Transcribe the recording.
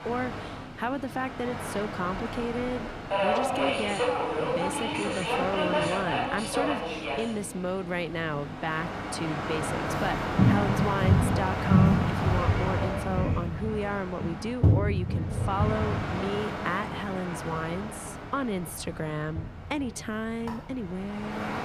or how about the fact that it's so complicated we're just going to get basic with the 411. I'm sort of in this mode right now of back to basics. But helenswines.com if you want more info on who we are and what we do or you can follow me at helenswines on Instagram anytime anywhere